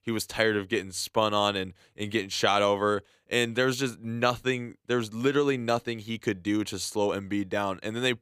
he was tired of getting spun on and, and getting shot over. And there's just nothing, there's literally nothing he could do to slow Embiid down. And then they